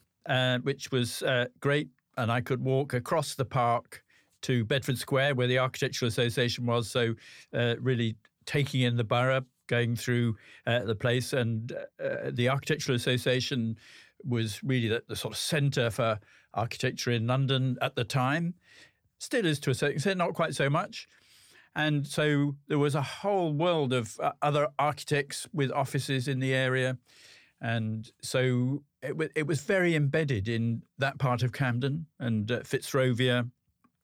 uh, which was uh, great, and I could walk across the park to Bedford Square, where the Architectural Association was. So, uh, really taking in the borough, going through uh, the place, and uh, the Architectural Association was really the, the sort of centre for architecture in London at the time. Still is to a certain extent, not quite so much. And so there was a whole world of uh, other architects with offices in the area, and so it, w- it was very embedded in that part of Camden and uh, Fitzrovia,